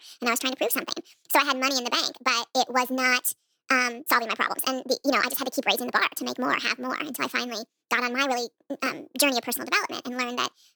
and i was trying to prove something so I had money in the bank, but it was not um, solving my problems. And the you know I just had to keep raising the bar to make more, have more, until I finally got on my really um, journey of personal development and learned that